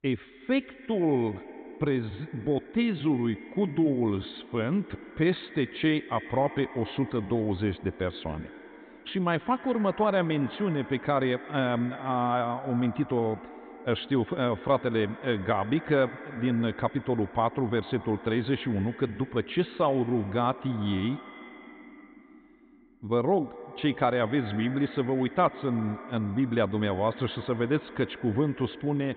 efectul botezului cu Duhul Sfânt peste cei aproape 120 de persoane. Și mai fac următoarea mențiune pe care a omintit-o știu fratele Gabi, că din capitolul 4, versetul 31, că după ce s-au rugat ei, vă rog cei care aveți Biblie să vă uitați în, în Biblia dumneavoastră și să vedeți căci cuvântul spune